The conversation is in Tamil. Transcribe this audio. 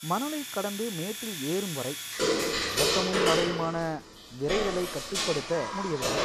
மணலை கடந்து மேட்டில் ஏறும் வரை ஓட்டமும் நடையுமான விரைதலை கட்டுப்படுத்த முடியவில்லை